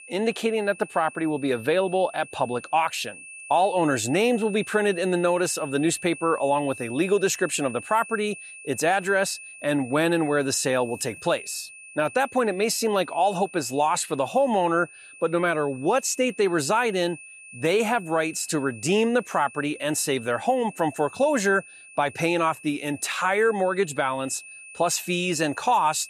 indicating that the property will be available at public auction. All owners' names will be printed in the notice of the newspaper along with a legal description of the property, its address, and when and where the sale will take place. Now, at that point, it may seem like all hope is lost for the homeowner, but no matter what state they reside in, they have rights to redeem the property and save their home from foreclosure by paying off the entire mortgage balance plus fees and